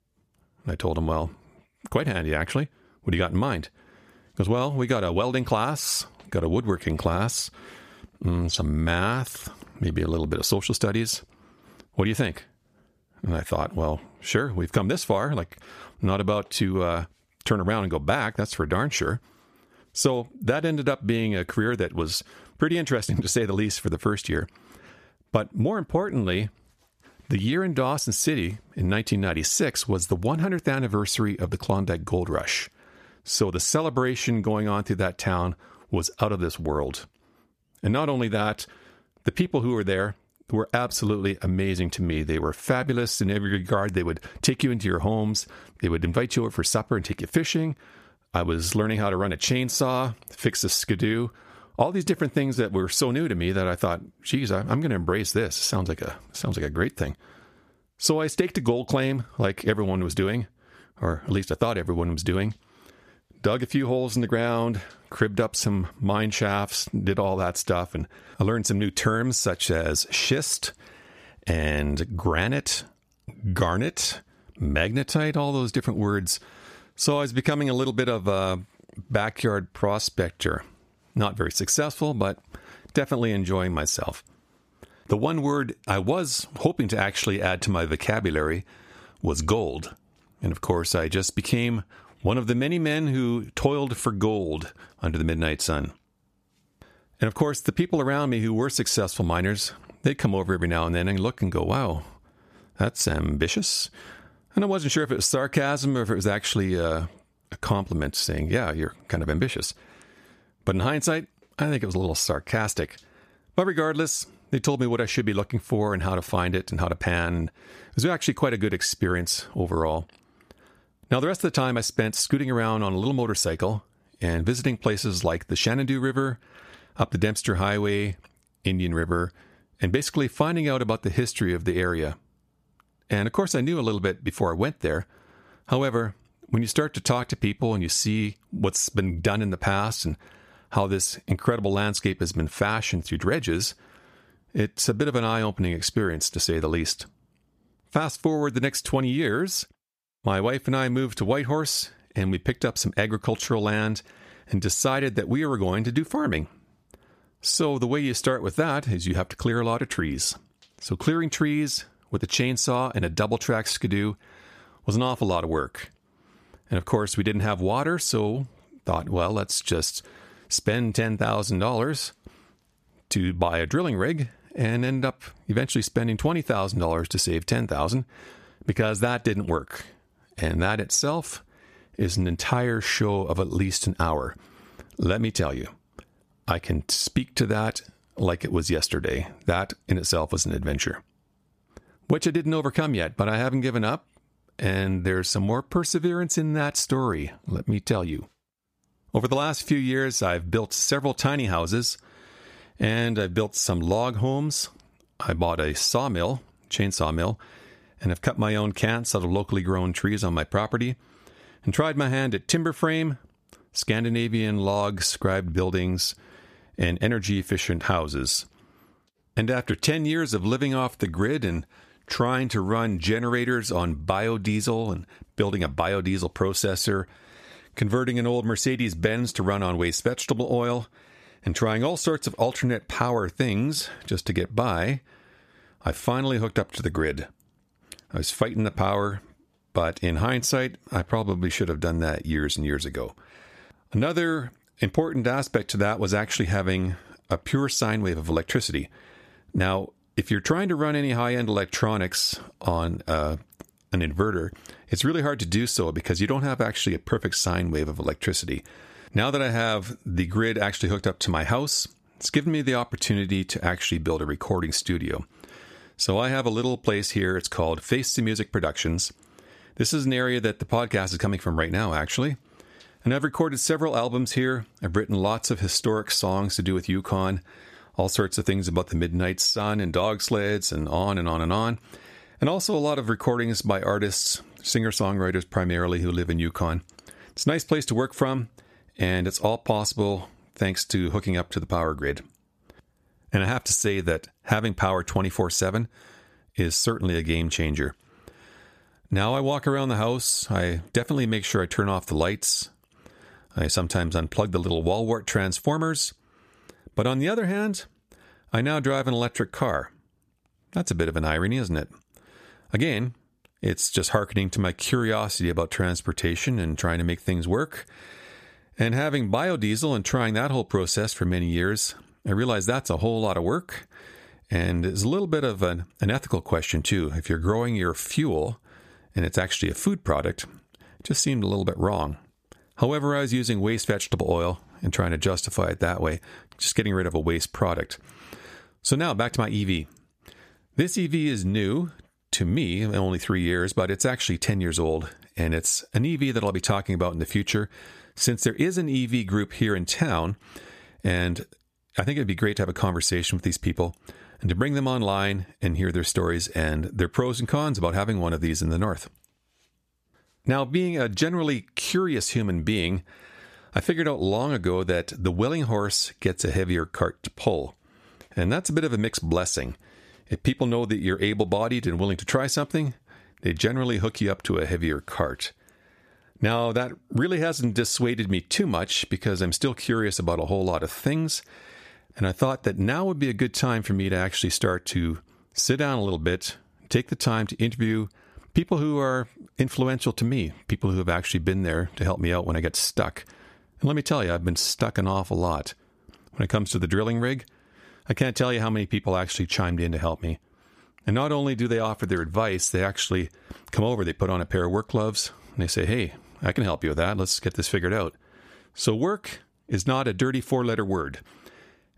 and i told him well quite handy actually what do you got in mind well, we got a welding class, got a woodworking class, some math, maybe a little bit of social studies. What do you think? And I thought, well, sure, we've come this far. Like, not about to uh, turn around and go back. That's for darn sure. So, that ended up being a career that was pretty interesting, to say the least, for the first year. But more importantly, the year in Dawson City in 1996 was the 100th anniversary of the Klondike Gold Rush. So the celebration going on through that town was out of this world. And not only that, the people who were there were absolutely amazing to me. They were fabulous in every regard. They would take you into your homes. They would invite you over for supper and take you fishing. I was learning how to run a chainsaw, fix a skidoo. All these different things that were so new to me that I thought, geez, I'm going to embrace this. It sounds, like a, it sounds like a great thing. So I staked a gold claim like everyone was doing, or at least I thought everyone was doing. Dug a few holes in the ground, cribbed up some mine shafts, did all that stuff. And I learned some new terms such as schist and granite, garnet, magnetite, all those different words. So I was becoming a little bit of a backyard prospector. Not very successful, but definitely enjoying myself. The one word I was hoping to actually add to my vocabulary was gold. And of course, I just became. One of the many men who toiled for gold under the midnight sun. And of course, the people around me who were successful miners, they'd come over every now and then and look and go, wow, that's ambitious. And I wasn't sure if it was sarcasm or if it was actually a, a compliment saying, yeah, you're kind of ambitious. But in hindsight, I think it was a little sarcastic. But regardless, they told me what I should be looking for and how to find it and how to pan. It was actually quite a good experience overall. Now, the rest of the time I spent scooting around on a little motorcycle and visiting places like the Shenandoah River, up the Dempster Highway, Indian River, and basically finding out about the history of the area. And of course, I knew a little bit before I went there. However, when you start to talk to people and you see what's been done in the past and how this incredible landscape has been fashioned through dredges, it's a bit of an eye opening experience to say the least. Fast forward the next 20 years. My wife and I moved to Whitehorse and we picked up some agricultural land and decided that we were going to do farming. So the way you start with that is you have to clear a lot of trees. So clearing trees with a chainsaw and a double track skidoo was an awful lot of work. And of course we didn't have water so thought well let's just spend $10,000 to buy a drilling rig and end up eventually spending $20,000 to save 10,000 because that didn't work. And that itself is an entire show of at least an hour. Let me tell you, I can speak to that like it was yesterday. That in itself was an adventure, which I didn't overcome yet, but I haven't given up. And there's some more perseverance in that story, let me tell you. Over the last few years, I've built several tiny houses and I've built some log homes. I bought a sawmill, chainsaw mill and have cut my own cans out of locally grown trees on my property and tried my hand at timber frame Scandinavian log scribed buildings and energy efficient houses and after 10 years of living off the grid and trying to run generators on biodiesel and building a biodiesel processor converting an old Mercedes-Benz to run on waste vegetable oil and trying all sorts of alternate power things just to get by i finally hooked up to the grid I was fighting the power, but in hindsight, I probably should have done that years and years ago. Another important aspect to that was actually having a pure sine wave of electricity. Now, if you're trying to run any high end electronics on uh, an inverter, it's really hard to do so because you don't have actually a perfect sine wave of electricity. Now that I have the grid actually hooked up to my house, it's given me the opportunity to actually build a recording studio. So, I have a little place here. It's called Face to Music Productions. This is an area that the podcast is coming from right now, actually. And I've recorded several albums here. I've written lots of historic songs to do with Yukon, all sorts of things about the midnight sun and dog sleds, and on and on and on. And also a lot of recordings by artists, singer songwriters primarily, who live in Yukon. It's a nice place to work from, and it's all possible thanks to hooking up to the power grid. And I have to say that. Having power 24 7 is certainly a game changer. Now I walk around the house, I definitely make sure I turn off the lights. I sometimes unplug the little Walwart transformers. But on the other hand, I now drive an electric car. That's a bit of an irony, isn't it? Again, it's just hearkening to my curiosity about transportation and trying to make things work. And having biodiesel and trying that whole process for many years, I realize that's a whole lot of work and it's a little bit of an, an ethical question too, if you're growing your fuel and it's actually a food product, it just seemed a little bit wrong. however, i was using waste vegetable oil and trying to justify it that way, just getting rid of a waste product. so now back to my ev. this ev is new to me, only three years, but it's actually 10 years old, and it's an ev that i'll be talking about in the future, since there is an ev group here in town, and i think it'd be great to have a conversation with these people. And to bring them online and hear their stories and their pros and cons about having one of these in the North. Now, being a generally curious human being, I figured out long ago that the willing horse gets a heavier cart to pull. And that's a bit of a mixed blessing. If people know that you're able bodied and willing to try something, they generally hook you up to a heavier cart. Now, that really hasn't dissuaded me too much because I'm still curious about a whole lot of things. And I thought that now would be a good time for me to actually start to sit down a little bit, take the time to interview people who are influential to me, people who have actually been there to help me out when I get stuck. And let me tell you, I've been stuck an awful lot. When it comes to the drilling rig, I can't tell you how many people actually chimed in to help me. And not only do they offer their advice, they actually come over, they put on a pair of work gloves, and they say, hey, I can help you with that. Let's get this figured out. So, work is not a dirty four letter word.